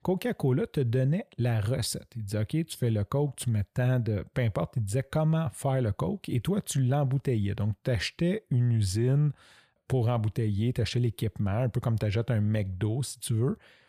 Coca-Cola te donnait la recette. Il disait, OK, tu fais le Coke, tu mets tant de... Peu importe. Il disait, comment faire le Coke? Et toi, tu l'embouteillais. Donc, tu achetais une usine pour embouteiller, tu achetais l'équipement, un peu comme tu achètes un McDo, si tu veux.